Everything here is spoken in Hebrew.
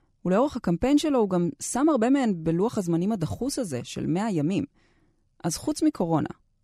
ולאורך הקמפיין שלו הוא גם שם הרבה מהן בלוח הזמנים הדחוס הזה של 100 ימים. אז חוץ מקורונה,